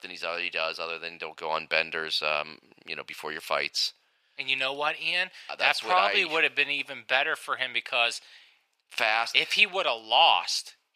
than he's already does other than don't go on benders um, you know before your fights and you know what, Ian? Uh, that's that probably I... would have been even better for him because fast if he would have lost,